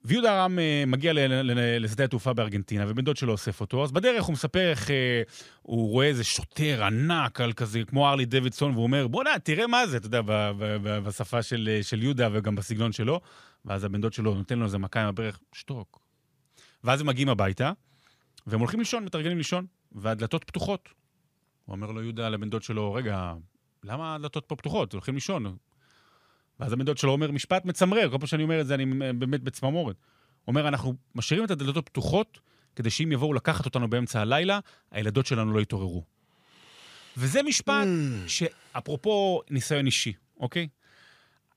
ויהודה הרם äh, מגיע לשדה התעופה בארגנטינה, ובן דוד שלו אוסף אותו, אז בדרך הוא מספר איך אה, הוא רואה איזה שוטר ענק על כזה, כמו ארלי דוידסון, והוא אומר, בוא'נה, תראה מה זה, אתה יודע, בשפה של, של יהודה וגם בסגנון שלו, ואז הבן דוד שלו נותן לו איזה מכה עם הברך שתוק. ואז הם מגיעים הביתה, והם הולכים לישון, מתרגלים לישון, והדלתות פתוחות. הוא אומר לו יהודה לבן דוד שלו, רגע, למה הדלתות פה פתוחות? הולכים לישון. ואז המדוד שלו אומר משפט מצמרר, כל פעם שאני אומר את זה, אני באמת בעצממורת. הוא אומר, אנחנו משאירים את הדלתות פתוחות, כדי שאם יבואו לקחת אותנו באמצע הלילה, הילדות שלנו לא יתעוררו. וזה משפט mm. שאפרופו ניסיון אישי, אוקיי?